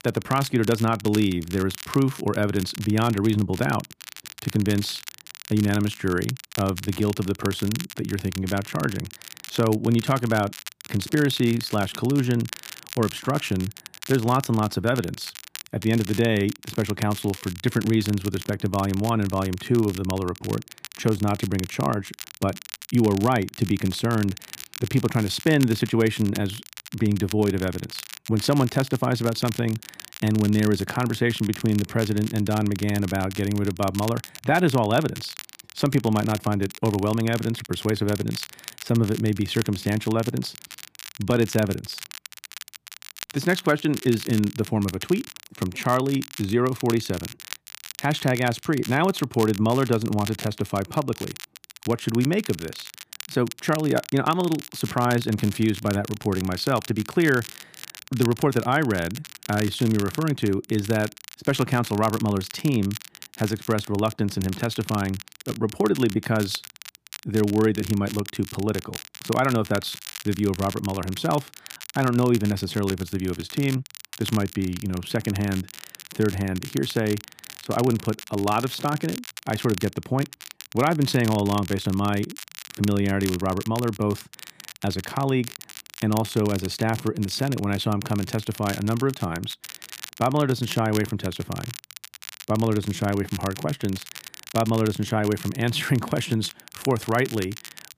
that the prosecutor does not believe there is proof or evidence beyond a reasonable doubt to convince a unanimous jury of the guilt of the person that you're thinking about charging. So, when you talk about conspiracy slash collusion or obstruction, there's lots and lots of evidence. At the end of the day, the special counsel, for different reasons with respect to Volume 1 and Volume 2 of the Mueller report, chose not to bring a charge, but you are right to be concerned. The people trying to spin the situation as being devoid of evidence. When someone testifies about something and when there is a conversation between the president and Don McGahn about getting rid of Bob Mueller, that is all evidence. Some people might not find it overwhelming evidence or persuasive evidence. Some of it may be circumstantial evidence, but it's evidence. This next question is in the form of a tweet from Charlie047. Hashtag ask Now it's reported Mueller doesn't want to testify publicly. What should we make of this? So Charlie, you know, I'm a little surprised and confused by that reporting myself. To be clear, the report that I read, I assume you're referring to, is that Special Counsel Robert Mueller's team has expressed reluctance in him testifying uh, reportedly because they're worried that he might look too political. So I don't know if that's the view of Robert Mueller himself. I don't know even necessarily if it's the view of his team. This might be, you know, second-hand, third-hand, hearsay. So I wouldn't put a lot of stock in it. I sort of get the point. What I've been saying all along based on my Familiarity with Robert Mueller, both as a colleague and also as a staffer in the Senate, when I saw him come and testify a number of times. Bob Mueller doesn't shy away from testifying. Bob Mueller doesn't shy away from hard questions. Bob Mueller doesn't shy away from answering questions forthrightly